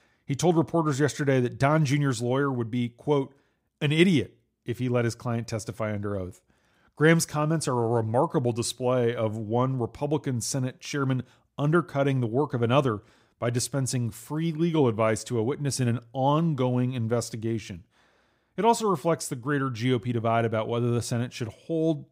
He told reporters yesterday that Don Jr.'s lawyer would be, quote, an idiot if he let his client testify under oath. Graham's comments are a remarkable display of one Republican Senate chairman undercutting the work of another by dispensing free legal advice to a witness in an ongoing investigation. It also reflects the greater GOP divide about whether the Senate should hold